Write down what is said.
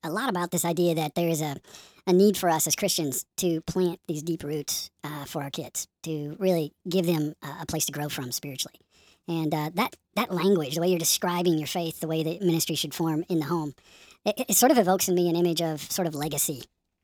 a lot about this idea that there is a, a need for us as Christians to plant these deep roots uh, for our kids. To really give them a place to grow from spiritually, and uh, that that language, the way you're describing your faith, the way the ministry should form in the home, it, it sort of evokes in me an image of sort of legacy.